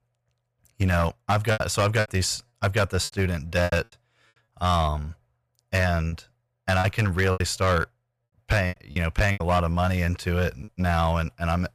you know I've got so I've got these I've got this student debt um, and and I can really start paying you know paying a lot of money into it now and, and I'm